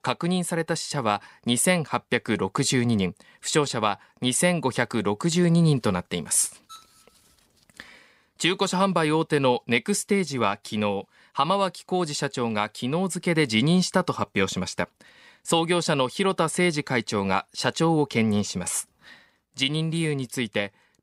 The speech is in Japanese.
確認された死者は2862人負傷者は2562人となっています中古車販売大手のネクステージはきのう浜脇浩二社長がきのう付けで辞任したと発表しました創業者の広田誠二会長が社長を兼任します辞任理由について